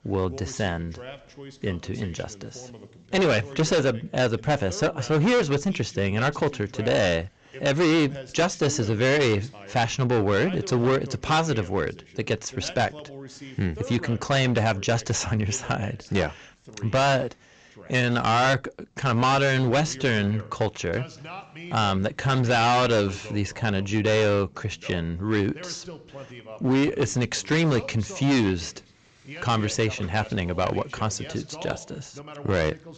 will descend. Into injustice. Anyway, just as a, as a preface, so, so here's what's interesting in our culture today. Every justice is a very fashionable word. It's a word, It's a positive word that gets respect hmm. if you can claim to have justice on your side. Yeah. But in our kind of modern Western culture, um, that comes out of these kind of Judeo Christian roots, we it's an extremely confused. Conversation happening about what constitutes justice. Right.